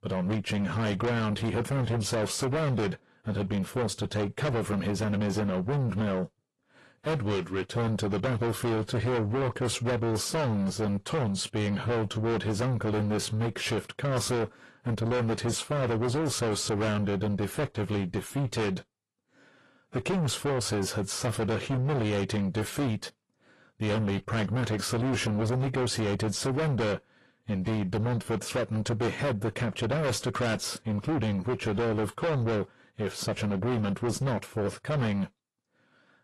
but on reaching high ground he had found himself surrounded and had been forced to take cover from his enemies in a windmill edward returned to the battlefield to hear raucous rebel songs and taunts being hurled toward his uncle in this makeshift castle and to learn that his father was also surrounded and effectively defeated the king's forces had suffered a humiliating defeat the only pragmatic solution was a negotiated surrender indeed de montfort threatened to behead the captured aristocrats including richard earl of cornwall if such an agreement was not forthcoming